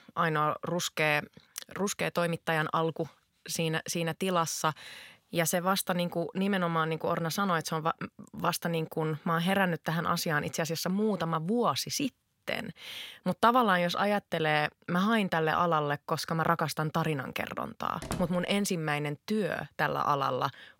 ainoa ruskea toimittajan alku siinä, siinä tilassa. Ja se vasta niin kuin, nimenomaan, niin kuin Orna sanoi, että se on vasta niin kuin, mä olen herännyt tähän asiaan itse asiassa muutama vuosi sitten. Mutta tavallaan jos ajattelee, mä hain tälle alalle, koska mä rakastan tarinankerrontaa. Mutta mun ensimmäinen työ tällä alalla